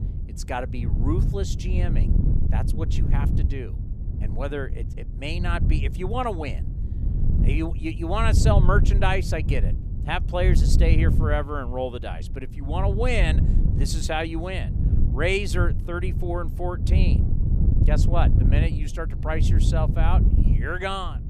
It's got to be ruthless GMing. That's what you have to do. And whether it, it may not be, if you want to win, you, you, you want to sell merchandise, I get it. Have players that stay here forever and roll the dice. But if you want to win, this is how you win. Rays are 34 and 14. Guess what? The minute you start to price yourself out, you're gone.